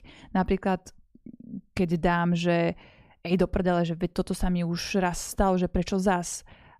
Napríklad, keď dám, že ej do prdele, že toto sa mi už raz stalo, že prečo zas,